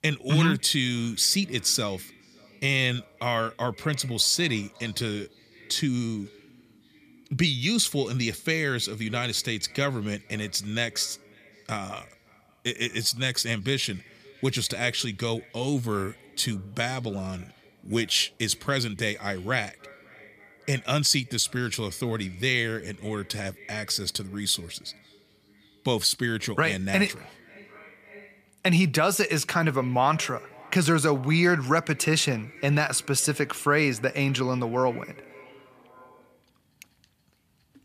in order mm-hmm. to seat itself in our our principal city into to be useful in the affairs of the United States government and its, uh, its next ambition, which is to actually go over to Babylon, which is present day Iraq, and unseat the spiritual authority there in order to have access to the resources, both spiritual right. and natural. And, it, and he does it as kind of a mantra because there's a weird repetition in that specific phrase, the angel in the whirlwind.